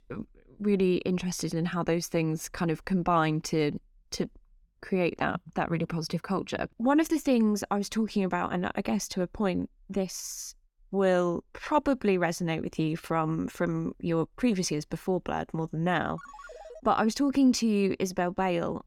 really interested in how those things kind of combine to to create that that really positive culture. One of the things I was talking about, and I guess to a point this will probably resonate with you from from your previous years before blood more than now. But I was talking to Isabel Bale